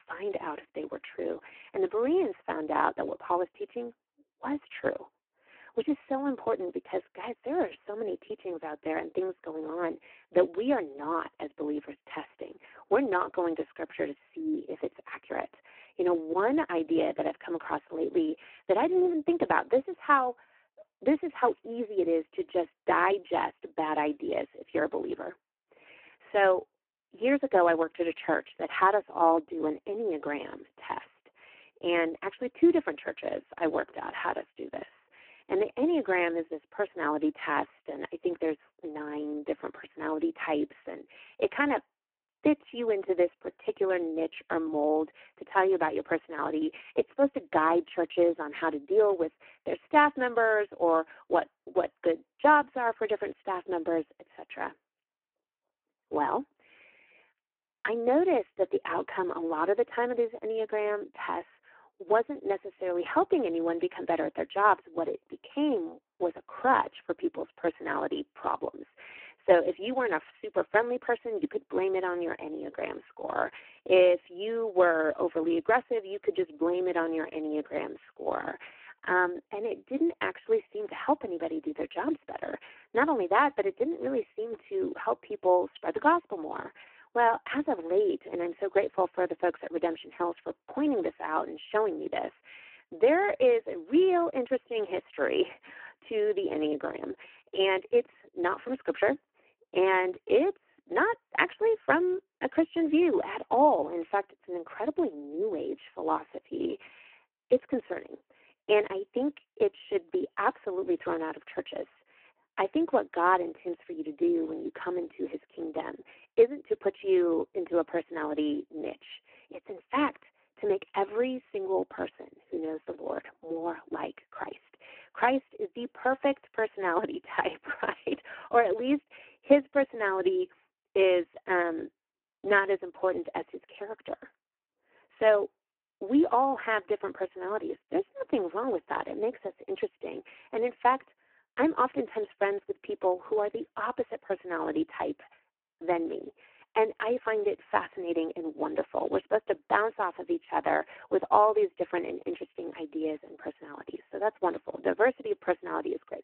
find out if they were true. And the Bereans found out that what Paul was teaching was true which is so important because guys there are so many teachings out there and things going on that we are not as believers testing we're not going to scripture to see if it's accurate you know one idea that i've come across lately that i didn't even think about this is how this is how easy it is to just digest bad ideas if you're a believer so years ago i worked at a church that had us all do an enneagram test and actually two different churches I worked at had us do this. And the Enneagram is this personality test and I think there's 9 different personality types and it kind of fits you into this particular niche or mold to tell you about your personality. It's supposed to guide churches on how to deal with their staff members or what what good jobs are for different staff members, etc. Well, I noticed that the outcome a lot of the time of these Enneagram tests wasn't necessarily helping anyone become better at their jobs, what it became was a crutch for people's personality problems so if you weren't a f- super friendly person you could blame it on your enneagram score if you were overly aggressive you could just blame it on your enneagram score um, and it didn't actually seem to help anybody do their jobs better not only that but it didn't really seem to help people spread the gospel more well as of late and i'm so grateful for the folks at redemption hills for pointing this out and showing me this there is a real interesting history to to the Enneagram, and it's not from scripture, and it's not actually from a Christian view at all. In fact, it's an incredibly new age philosophy. It's concerning, and I think it should be absolutely thrown out of churches. I think what God intends for you to do when you come into his kingdom isn't to put you into a personality niche, it's in fact to make every single person who knows the Lord more like Christ. Christ is the perfect personality type, right? Or at least his personality is um, not as important as his character. So we all have different personalities. There's nothing wrong with that, it makes us interesting. And in fact, I'm oftentimes friends with people who are the opposite personality type. Than me. And I find it fascinating and wonderful. We're supposed to bounce off of each other with all these different and interesting ideas and personalities. So that's wonderful. Diversity of personality is